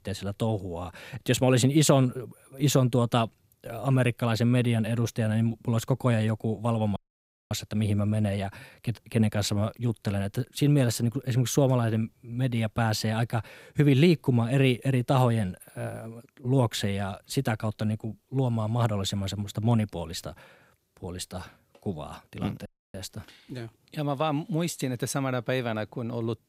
siellä tohuaa. Jos mä olisin ison, ison tuota amerikkalaisen median edustajana, niin mulla olisi koko ajan joku valvomassa, että mihin mä menen ja kenen kanssa mä juttelen. Että siinä mielessä niin esimerkiksi suomalainen media pääsee aika hyvin liikkumaan eri, eri tahojen äh, luokse ja sitä kautta niin luomaan mahdollisimman semmoista monipuolista puolista kuvaa tilanteesta. Ja mä vaan muistin, että samana päivänä, kun ollut